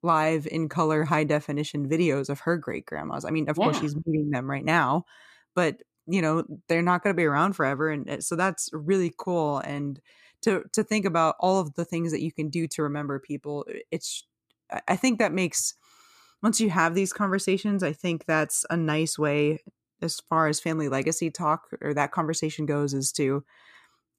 live in color high definition videos of her great grandmas i mean of yeah. course she's meeting them right now but you know they're not going to be around forever and so that's really cool and to, to think about all of the things that you can do to remember people it's i think that makes once you have these conversations i think that's a nice way as far as family legacy talk or that conversation goes is to